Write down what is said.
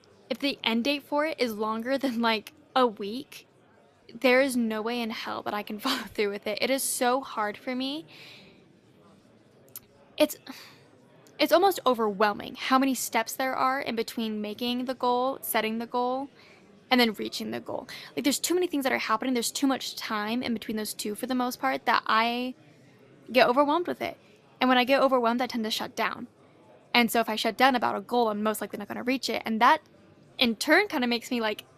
if the end date for it is longer than like a week, there is no way in hell that I can follow through with it. It is so hard for me. It's. It's almost overwhelming how many steps there are in between making the goal, setting the goal, and then reaching the goal. Like, there's too many things that are happening. There's too much time in between those two, for the most part, that I get overwhelmed with it. And when I get overwhelmed, I tend to shut down. And so, if I shut down about a goal, I'm most likely not going to reach it. And that, in turn, kind of makes me like